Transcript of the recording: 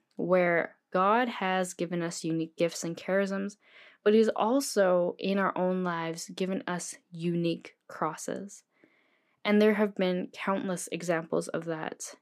where God has given us unique gifts and charisms, but he's also in our own lives given us unique crosses. And there have been countless examples of that.